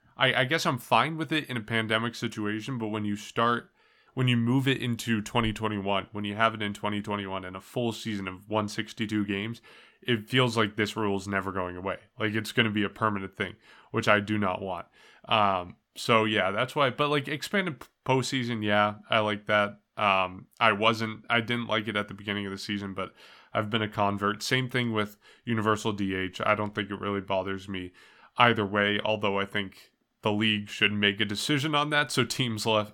I, I guess I'm fine with it in a pandemic situation, but when you start, when you move it into 2021, when you have it in 2021 and a full season of 162 games, it feels like this rule is never going away. Like it's going to be a permanent thing, which I do not want. Um, so, yeah, that's why. But like expanded postseason, yeah, I like that. Um, I wasn't, I didn't like it at the beginning of the season, but I've been a convert. Same thing with Universal DH. I don't think it really bothers me either way, although I think. The league should make a decision on that, so teams left,